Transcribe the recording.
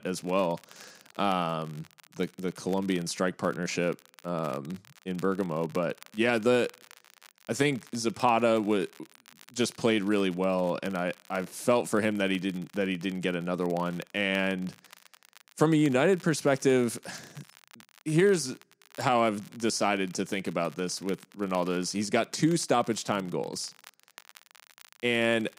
as well um the the colombian strike partnership um in bergamo but yeah the i think zapata would just played really well and I I felt for him that he didn't that he didn't get another one. And from a United perspective here's how I've decided to think about this with Ronaldo's. He's got two stoppage time goals. And